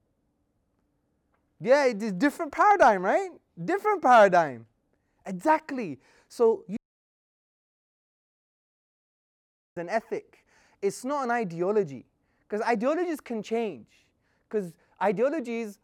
Yeah, it's a different paradigm, right? Different paradigm. Exactly. So you is an ethic, it's not an ideology. Because ideologies can change. Because ideologies